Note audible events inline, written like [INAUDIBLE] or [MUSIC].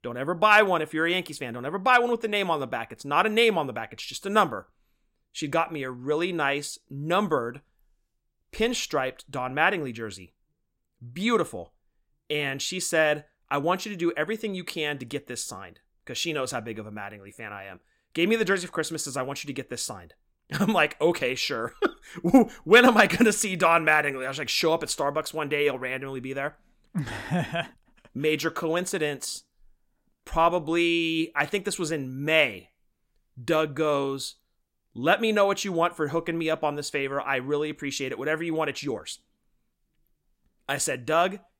Don't ever buy one if you're a Yankees fan. Don't ever buy one with the name on the back. It's not a name on the back. it's just a number. She got me a really nice numbered, pinstriped Don Mattingly jersey, beautiful. And she said, "I want you to do everything you can to get this signed because she knows how big of a Mattingly fan I am." Gave me the jersey of Christmas says, "I want you to get this signed." I'm like, "Okay, sure." [LAUGHS] when am I going to see Don Mattingly? I was like, "Show up at Starbucks one day, he'll randomly be there." [LAUGHS] Major coincidence. Probably, I think this was in May. Doug goes. Let me know what you want for hooking me up on this favor. I really appreciate it. Whatever you want, it's yours. I said, Doug,